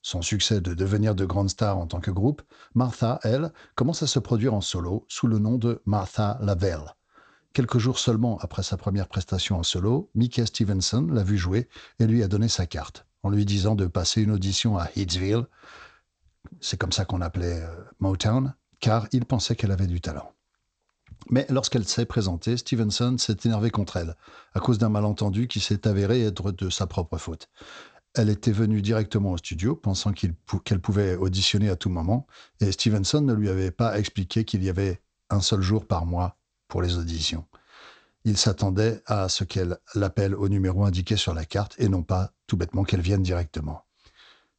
son succès de devenir de grandes stars en tant que groupe, Martha, elle, commence à se produire en solo sous le nom de Martha Lavelle. Quelques jours seulement après sa première prestation en solo, Mickey Stevenson l'a vu jouer et lui a donné sa carte en lui disant de passer une audition à Headsville. C'est comme ça qu'on appelait euh, Motown car il pensait qu'elle avait du talent. Mais lorsqu'elle s'est présentée, Stevenson s'est énervé contre elle à cause d'un malentendu qui s'est avéré être de sa propre faute. Elle était venue directement au studio, pensant qu'il p- qu'elle pouvait auditionner à tout moment, et Stevenson ne lui avait pas expliqué qu'il y avait un seul jour par mois pour les auditions. Il s'attendait à ce qu'elle l'appelle au numéro indiqué sur la carte et non pas tout bêtement qu'elle vienne directement.